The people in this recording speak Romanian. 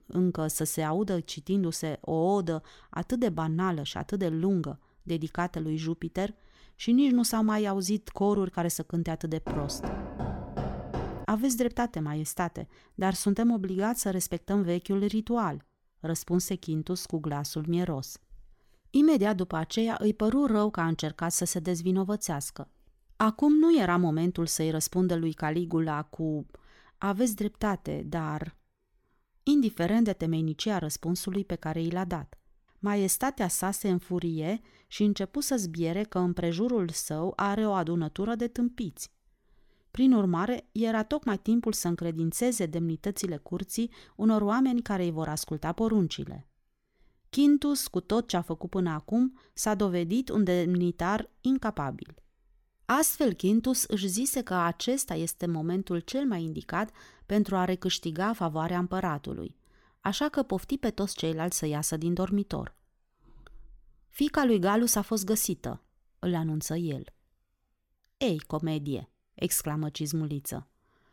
încă să se audă citindu-se o odă atât de banală și atât de lungă, dedicată lui Jupiter, și nici nu s-au mai auzit coruri care să cânte atât de prost. Aveți dreptate, maiestate, dar suntem obligați să respectăm vechiul ritual, răspunse Quintus cu glasul mieros. Imediat după aceea îi păru rău că a încercat să se dezvinovățească. Acum nu era momentul să-i răspundă lui Caligula cu... Aveți dreptate, dar... Indiferent de temeinicia răspunsului pe care i l-a dat, maiestatea sa se înfurie și început să zbiere că în împrejurul său are o adunătură de tâmpiți. Prin urmare, era tocmai timpul să încredințeze demnitățile curții unor oameni care îi vor asculta poruncile. Quintus, cu tot ce a făcut până acum, s-a dovedit un demnitar incapabil. Astfel, Quintus își zise că acesta este momentul cel mai indicat pentru a recâștiga favoarea împăratului, așa că pofti pe toți ceilalți să iasă din dormitor. Fica lui Galus a fost găsită, îl anunță el. Ei, comedie, exclamă cizmuliță.